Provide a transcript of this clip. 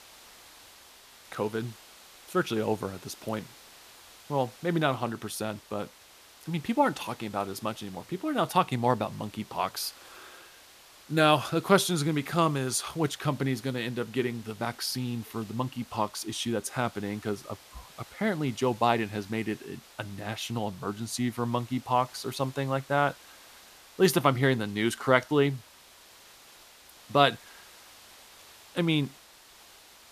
covid is virtually over at this point well maybe not 100 percent but I mean people aren't talking about it as much anymore. People are now talking more about monkeypox. Now, the question is going to become is which company is going to end up getting the vaccine for the monkeypox issue that's happening cuz apparently Joe Biden has made it a national emergency for monkeypox or something like that. At least if I'm hearing the news correctly. But I mean